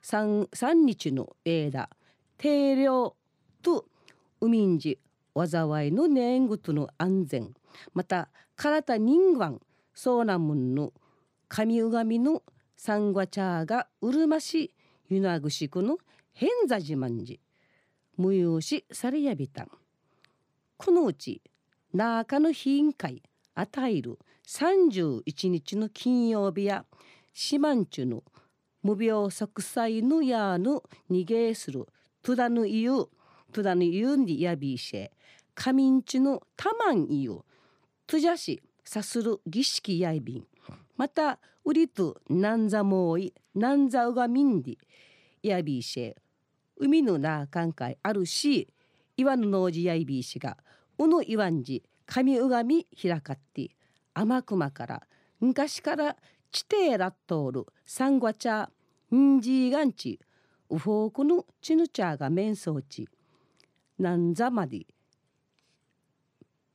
3日の映画定量とうみんじ災いの年との安全またからた人間相談んの神うがみのサンごチャがうるましゆなぐし子の変座自慢児無用しされやびたんこのうちなかのひんかいあ与える十一日の金曜日やしまんちゅの無病息災のやーの逃げーするトゥ,トゥダヌイユンディヤビーシェカミンチュノタマンイユトゥジャシサスシまたうりとなんざもうい、なんざうがみんンやびいしーシェウミヌナーあるしいわヌのージヤイビがうのイじンジカミウガミヒラカッティアマクマ昔からチテーラトとルるンゴチャーんじいがんち、ウフォークのチヌチャーが面相ち。なんざまり